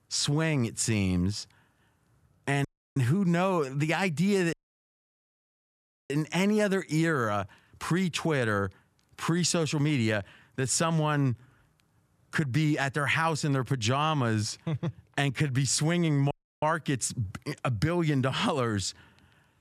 swing, it seems. And who knows? The idea that in any other era, pre Twitter, pre social media, that someone could be at their house in their pajamas and could be swinging markets a billion dollars.